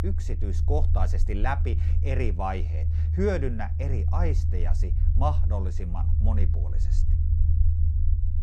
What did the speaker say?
yksityiskohtaisesti läpi eri vaiheet. Hyödynnä eri aistejasi mahdollisimman monipuolisesti.